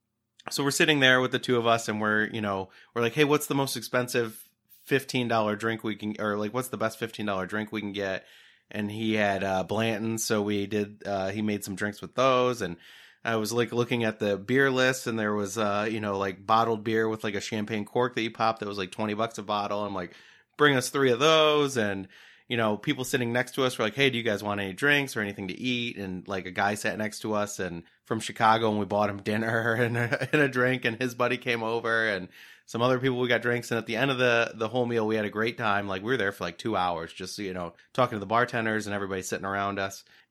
so we're sitting there with the two of us and we're, you know, we're like, Hey, what's the most expensive $15 drink we can, or like, what's the best $15 drink we can get? And he had, uh, Blanton. So we did, uh, he made some drinks with those. And I was like looking at the beer list and there was, uh, you know, like bottled beer with like a champagne cork that you popped that was like 20 bucks a bottle. I'm like, bring us three of those. And, you know, people sitting next to us were like, "Hey, do you guys want any drinks or anything to eat?" And like a guy sat next to us and from Chicago, and we bought him dinner and a, and a drink. And his buddy came over, and some other people. We got drinks, and at the end of the, the whole meal, we had a great time. Like we were there for like two hours, just you know, talking to the bartenders and everybody sitting around us.